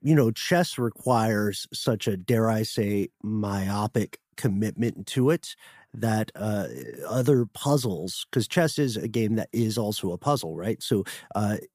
you know, chess requires such a dare I say myopic commitment to it that uh other puzzles cuz chess is a game that is also a puzzle right so uh,